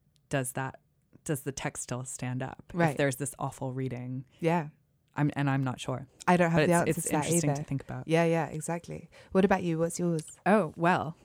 that? Does the text still stand up? Right. If there's this awful reading. Yeah. I'm, and I'm not sure. I don't have but the answer. It's to interesting that to think about. Yeah, yeah, exactly. What about you? What's yours? Oh well,